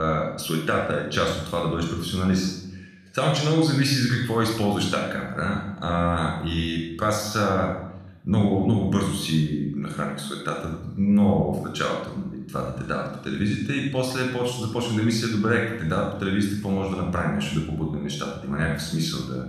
а, суетата е част от това да бъдеш професионалист. Само, че много зависи за какво е използваш тази камера. А, и аз а, много, много бързо си нахраних суетата. Много в началото нали, това да те дават по телевизията. И после започнах да мисля, добре, те дават по телевизията, какво може да направим нещо, да побутнем нещата, да има някакъв смисъл да,